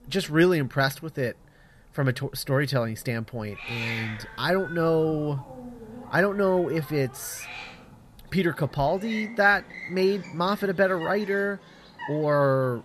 just really impressed with it. From a to- storytelling standpoint, and I don't know, I don't know if it's Peter Capaldi that made Moffat a better writer, or